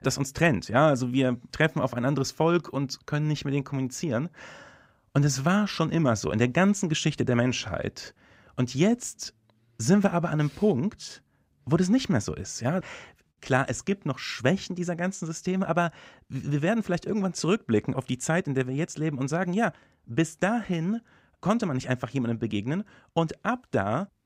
das uns trennt. Ja? Also wir treffen auf ein anderes Volk und können nicht mit ihnen kommunizieren. Und es war schon immer so, in der ganzen Geschichte der Menschheit. Und jetzt sind wir aber an einem Punkt, wo das nicht mehr so ist. Ja? Klar, es gibt noch Schwächen dieser ganzen Systeme, aber wir werden vielleicht irgendwann zurückblicken auf die Zeit, in der wir jetzt leben, und sagen, ja, bis dahin. Konnte man nicht einfach jemandem begegnen? Und ab da